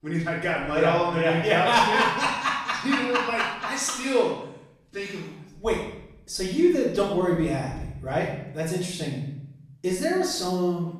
when he like got mud yeah. all on their yeah, new yeah. couch, dude. you know, like I still think of. Wait, so you, the Don't Worry Be Happy, right? That's interesting. Is there a song